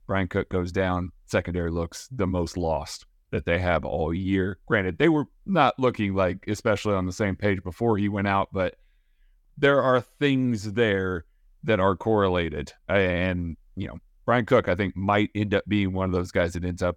Brian Cook goes down secondary looks the most lost that they have all year granted they were not looking like especially on the same page before he went out but there are things there that are correlated and you know Brian Cook i think might end up being one of those guys that ends